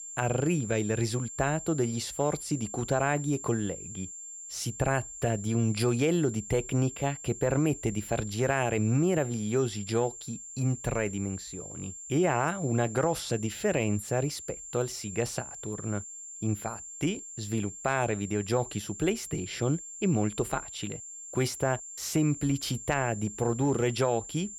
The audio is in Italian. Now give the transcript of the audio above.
arriva il risultato degli sforzi di Kutaragi e colleghi. Si tratta di un gioiello di tecnica che permette di far girare meravigliosi giochi in tre dimensioni e ha una grossa differenza rispetto al Sega Saturn. Infatti sviluppare videogiochi su PlayStation è molto facile. Questa semplicità di produrre giochi